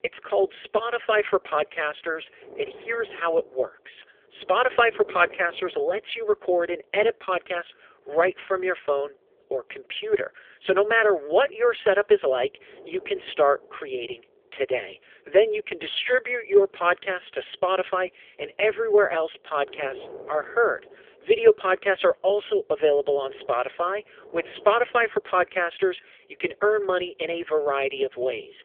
It's called Spotify for Podcasters, and here's how it works Spotify for Podcasters lets you record and edit podcasts right from your phone or computer. So, no matter what your setup is like, you can start creating today then you can distribute your podcast to Spotify and everywhere else podcasts are heard video podcasts are also available on Spotify with Spotify for podcasters you can earn money in a variety of ways